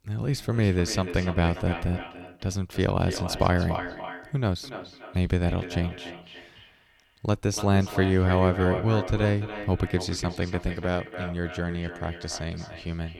at least for me, there's something about that that doesn't feel as inspiring. Who knows? Maybe that'll change. Let this land for you however it will today. Hope it gives you something to think about in your journey of practicing human.